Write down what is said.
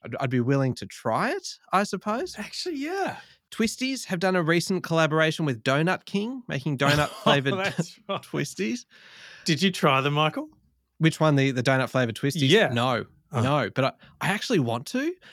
I'd be willing to try it, I suppose. Actually, yeah. Twisties have done a recent collaboration with Donut King making donut flavored oh, <that's right. laughs> Twisties. Did you try them, Michael? Which one, the, the donut-flavored twisties? Yeah. No, oh. no. But I, I actually want to,